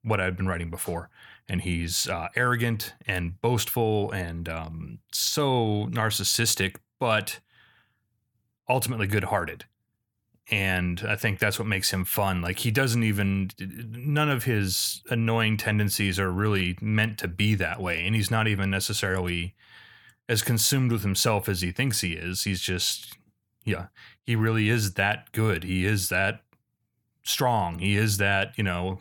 what i had been writing before. And he's uh, arrogant and boastful and um, so narcissistic, but ultimately good hearted. And I think that's what makes him fun. Like, he doesn't even, none of his annoying tendencies are really meant to be that way. And he's not even necessarily as consumed with himself as he thinks he is. He's just, yeah, he really is that good. He is that strong he is that you know